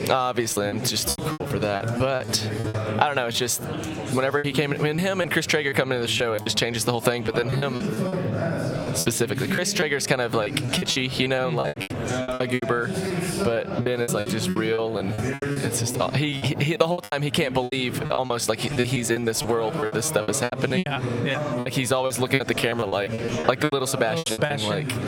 obviously, I'm just too cool for that. But I don't know. It's just whenever he came in, when him and Chris Traeger come into the show, it just changes the whole thing. But then, him specifically, Chris Traeger's kind of like kitschy, you know, mm-hmm. like a goober. But Ben is like just real and. It's just, he, he, the whole time he can't believe almost like he, that he's in this world where this stuff is happening. Yeah. Yeah. Like he's always looking at the camera like, like the little Sebastian. Little Sebastian. Thing, like